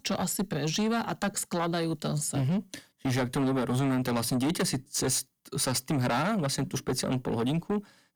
čo asi prežíva a tak skladajú ten sa. Mm-hmm. Čiže ak tomu dobre, rozumiem, tak vlastne dieťa si cez, sa s tým hrá, vlastne tú špeciálnu polhodinku